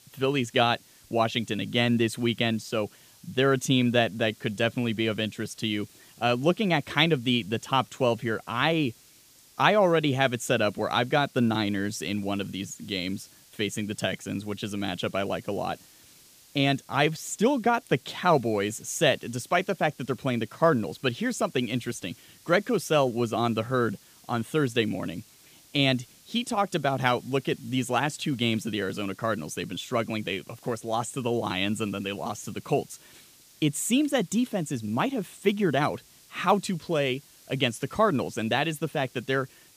Philly's got Washington again this weekend. So. They're a team that, that could definitely be of interest to you. Uh, looking at kind of the, the top 12 here, I, I already have it set up where I've got the Niners in one of these games facing the Texans, which is a matchup I like a lot. And I've still got the Cowboys set, despite the fact that they're playing the Cardinals. But here's something interesting Greg Cosell was on the herd on Thursday morning. And he talked about how look at these last two games of the Arizona Cardinals. They've been struggling. They, of course, lost to the Lions and then they lost to the Colts. It seems that defenses might have figured out how to play against the Cardinals. And that is the fact that they're